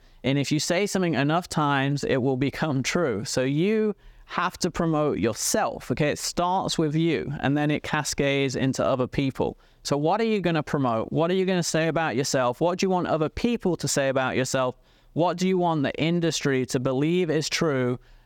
And if you say something enough times, it will become true. So you have to promote yourself. Okay. It starts with you and then it cascades into other people. So, what are you going to promote? What are you going to say about yourself? What do you want other people to say about yourself? What do you want the industry to believe is true